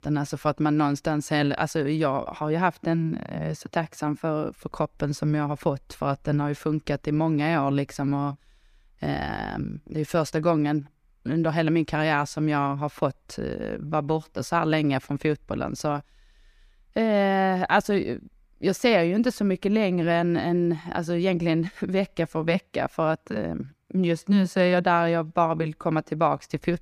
alltså för att man någonstans... Alltså, jag har ju haft en, så tacksam för, för kroppen som jag har fått, för att den har ju funkat i många år liksom. Och... Det är första gången under hela min karriär som jag har fått vara borta så här länge från fotbollen. Så, alltså, jag ser ju inte så mycket längre än, än alltså, egentligen vecka för vecka för att just nu så är jag där jag bara vill komma tillbaka till